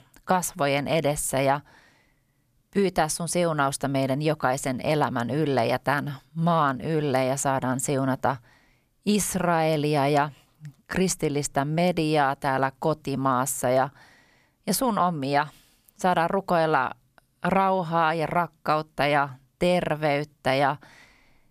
kasvojen edessä ja pyytää sun siunausta meidän jokaisen elämän ylle ja tämän maan ylle ja saadaan siunata Israelia ja kristillistä mediaa täällä kotimaassa ja, ja sun omia. Saadaan rukoilla rauhaa ja rakkautta ja terveyttä ja